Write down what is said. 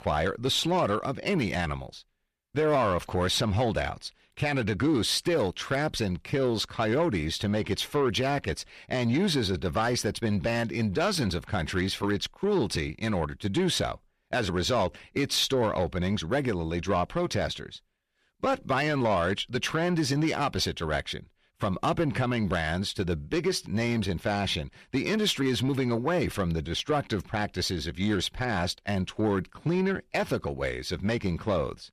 the slaughter of any animals. There are, of course, some holdouts. Canada Goose still traps and kills coyotes to make its fur jackets and uses a device that's been banned in dozens of countries for its cruelty in order to do so. As a result, its store openings regularly draw protesters. But by and large, the trend is in the opposite direction. From up and coming brands to the biggest names in fashion, the industry is moving away from the destructive practices of years past and toward cleaner, ethical ways of making clothes